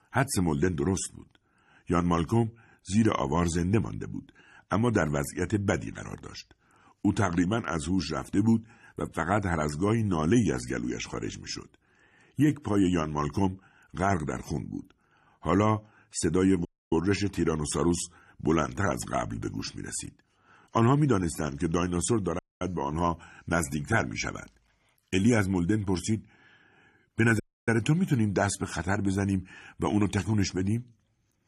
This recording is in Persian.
حدس مولدن درست بود. یان مالکوم زیر آوار زنده مانده بود اما در وضعیت بدی قرار داشت. او تقریبا از هوش رفته بود و فقط هر از گاهی از گلویش خارج می شود. یک پای یان مالکوم غرق در خون بود. حالا صدای ورش تیرانوساروس بلندتر از قبل به گوش می رسید. آنها می که دایناسور دارد به آنها نزدیکتر می شود. الی از مولدن پرسید به نظر تو میتونیم دست به خطر بزنیم و اونو تکونش بدیم؟